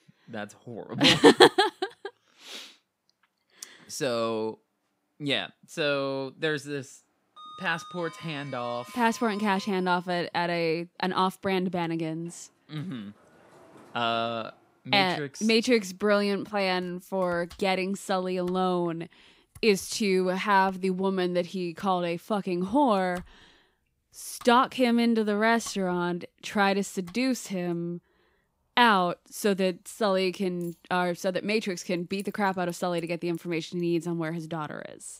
that's horrible so yeah so there's this passports handoff passport and cash handoff at, at a an off brand banigans mhm uh, matrix a, matrix brilliant plan for getting sully alone is to have the woman that he called a fucking whore Stalk him into the restaurant, try to seduce him out so that Sully can, or so that Matrix can beat the crap out of Sully to get the information he needs on where his daughter is.